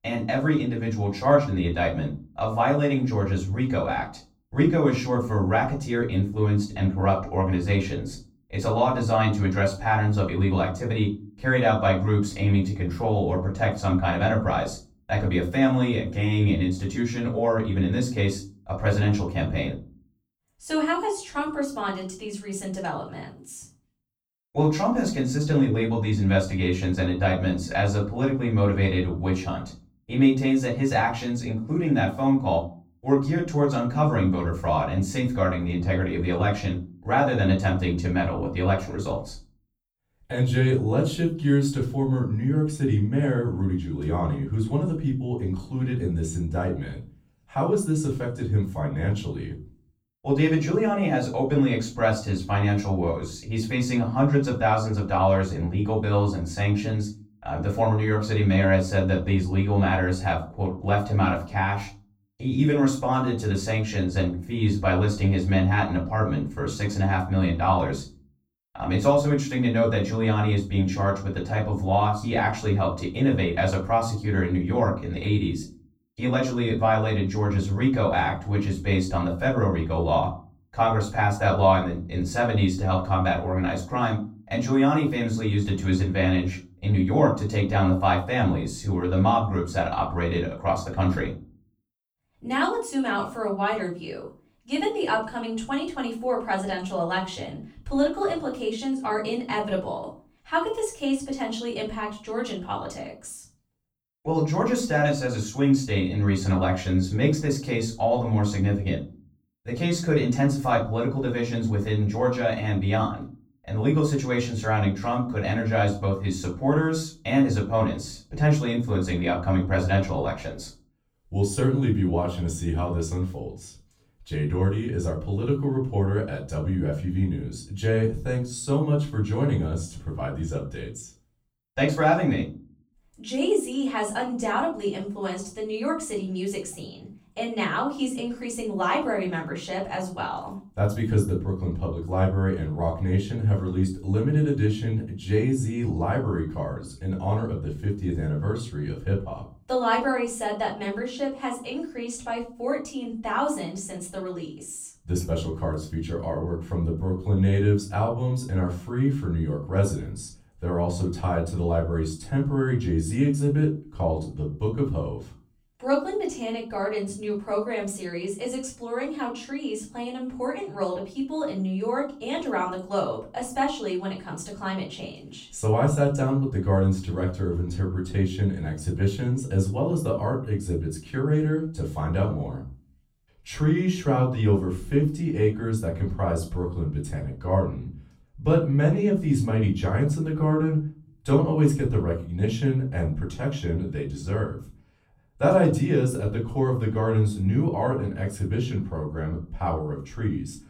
and every individual charged in the indictment of violating Georgia's RICO Act. RICO is short for Racketeer Influenced and Corrupt Organizations. It's a law designed to address patterns of illegal activity carried out by groups aiming to control or protect some kind of enterprise. That could be a family, a gang, an institution, or even in this case, a presidential campaign. So, how has Trump responded to these recent developments? Well, Trump has consistently labeled these investigations and indictments as a politically motivated witch hunt. He maintains that his actions, including that phone call, were geared towards uncovering voter fraud and safeguarding the integrity of the election rather than attempting to meddle with the election results. And Jay, let's shift gears to former New York City Mayor Rudy Giuliani, who's one of the people included in this indictment. How has this affected him financially? Well, David Giuliani has openly expressed his financial woes. He's facing hundreds of thousands of dollars in legal bills and sanctions. Uh, the former New York City mayor has said that these legal matters have, quote, left him out of cash. He even responded to the sanctions and fees by listing his Manhattan apartment for $6.5 million. Um, it's also interesting to note that Giuliani is being charged with the type of law he actually helped to innovate as a prosecutor in New York in the 80s. He allegedly violated Georgia's RICO Act, which is based on the federal RICO law. Congress passed that law in the, in the 70s to help combat organized crime, and Giuliani famously used it to his advantage in New York to take down the five families, who were the mob groups that operated across the country. Now let's zoom out for a wider view. Given the upcoming 2024 presidential election, political implications are inevitable. How could this case potentially impact Georgian politics? Well, Georgia's status as a swing state in recent elections makes this case all the more significant. The case could intensify political divisions within Georgia and beyond, and the legal situation surrounding Trump could energize both his supporters and his opponents, potentially influencing the upcoming presidential elections. We'll certainly be watching to see how this unfolds. Jay Doherty is our political reporter at WFUV News. Jay, thanks so much for joining us to provide these updates. Thanks for having me. Jay Z has undoubtedly influenced the New York City music scene, and now he's increasing library membership as well. That's because the Brooklyn Public Library and Rock Nation have released limited edition Jay Z library cards in honor of the 50th anniversary of hip hop. The library said that membership has increased by 14,000 since the release. The special cards feature artwork from the Brooklyn Natives' albums and are free for New York residents. They're also tied to the library's temporary Jay Z exhibit called The Book of Hove. Brooklyn Botanic Garden's new program series is exploring how trees play an important role to people in New York and around the globe, especially when it comes to climate change. So I sat down with the garden's director of interpretation and exhibitions, as well as the art exhibit's curator, to find out more. Trees shroud the over 50 acres that comprise Brooklyn Botanic Garden. But many of these mighty giants in the garden don't always get the recognition and protection they deserve. That idea is at the core of the garden's new art and exhibition program, Power of Trees,